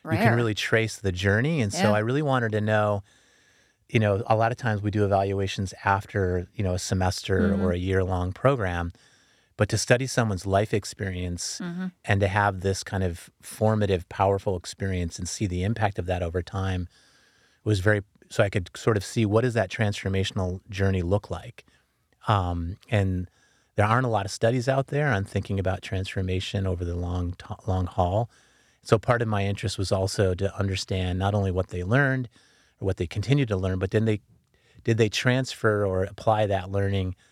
you can really trace the journey. And yeah. so I really wanted to know. You know, a lot of times we do evaluations after you know a semester mm-hmm. or a year-long program, but to study someone's life experience mm-hmm. and to have this kind of formative, powerful experience and see the impact of that over time was very. So I could sort of see what does that transformational journey look like, um, and there aren't a lot of studies out there on thinking about transformation over the long long haul. So part of my interest was also to understand not only what they learned. What they continue to learn, but then they did they transfer or apply that learning